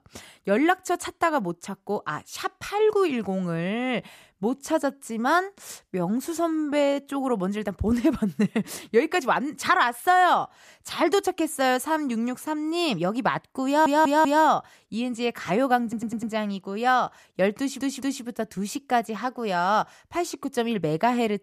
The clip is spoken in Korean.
연락처 찾다가 못찾고 아 샵8910을 못찾았지만 명수선배 쪽으로 먼저 일단 보내봤네 여기까지 왔잘 왔어요 잘 도착했어요 3663님 여기 맞고요 이은지의 가요광장이 이고요. 12시부터 2시까지 하고요. 89.1